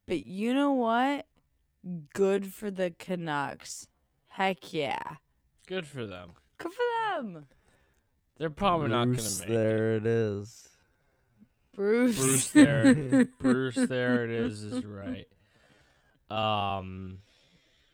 But you know what? Good for the Canucks. Heck yeah. Good for them. Good for them. They're probably Bruce, not gonna make it. There it, it is. Bruce. Bruce, there, Bruce, there it is. Is right. Um